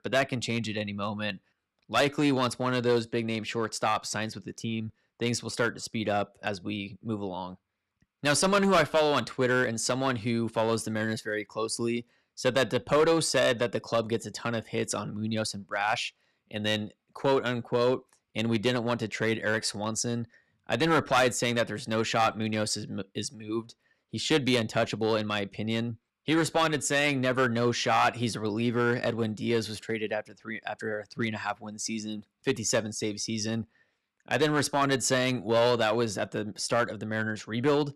but that can change at any moment. Likely, once one of those big name shortstops signs with the team, things will start to speed up as we move along. Now, someone who I follow on Twitter and someone who follows the Mariners very closely said that DePoto said that the club gets a ton of hits on Munoz and Brash, and then, quote unquote, and we didn't want to trade Eric Swanson. I then replied saying that there's no shot Munoz is moved. He should be untouchable, in my opinion. He responded saying never no shot. He's a reliever. Edwin Diaz was traded after three after a three and a half win season, 57 save season. I then responded saying, well, that was at the start of the Mariners rebuild.